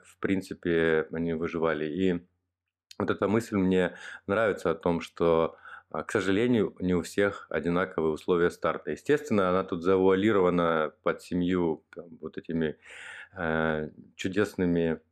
в принципе, они выживали. И вот эта мысль мне нравится о том, что... К сожалению, не у всех одинаковые условия старта. Естественно, она тут завуалирована под семью там, вот этими э, чудесными